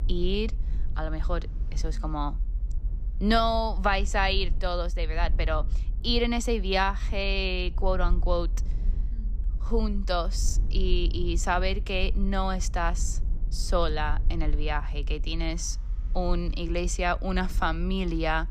ir, a lo mejor eso es como, no vais a ir todos de verdad, pero ir en ese viaje, quote un mm. juntos y, y saber que no estás sola en el viaje, que tienes una iglesia, una familia